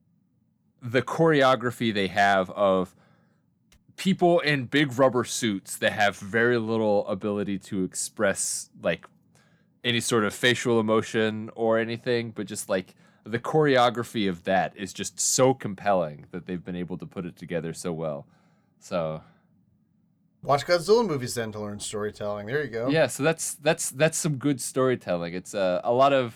the choreography they have of people in big rubber suits that have very little ability to express like any sort of facial emotion or anything but just like the choreography of that is just so compelling that they've been able to put it together so well. So, watch Godzilla movies then to learn storytelling. There you go. Yeah, so that's that's that's some good storytelling. It's a uh, a lot of